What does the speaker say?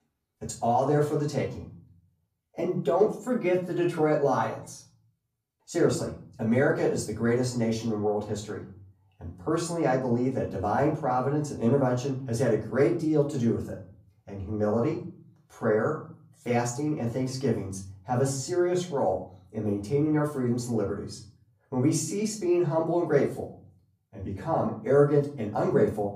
It's all there for the taking. And don't forget the Detroit Lions. Seriously, America is the greatest nation in world history. And personally, I believe that divine providence and intervention has had a great deal to do with it. And humility, prayer, fasting, and thanksgivings. Have a serious role in maintaining our freedoms and liberties. When we cease being humble and grateful and become arrogant and ungrateful,